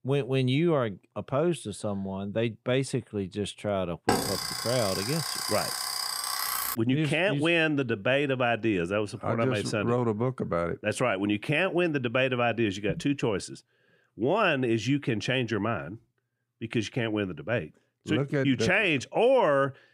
When when you are opposed to someone, they basically just try to whip up the crowd against you. Right. When you can't win the debate of ideas, that was the point I made. Sunday wrote a book about it. That's right. When you can't win the debate of ideas, you got two choices. One is you can change your mind because you can't win the debate. So you change, this, or